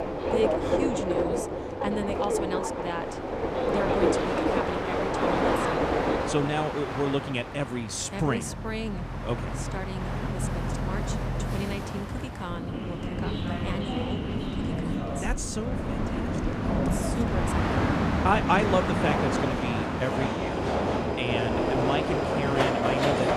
big, huge news. And then they also announced that they're going to be happening every twelve months now. So now we're looking at every spring. Every spring. Okay. Starting this next March twenty nineteen Cookie Con will kick off the annual Cookie Cons. That's so fantastic. It's super exciting. I, I love the fact that it's gonna be every year and mike and karen i know that,